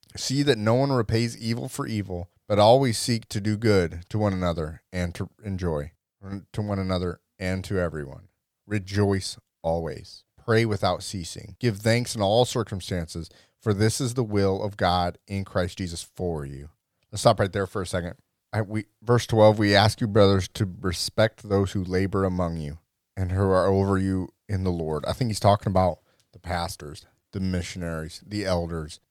see that no one repays evil for evil but always seek to do good to one another and to enjoy to one another and to everyone. Rejoice always. Pray without ceasing. Give thanks in all circumstances, for this is the will of God in Christ Jesus for you. Let's stop right there for a second. I, we, verse 12, we ask you, brothers, to respect those who labor among you and who are over you in the Lord. I think he's talking about the pastors, the missionaries, the elders,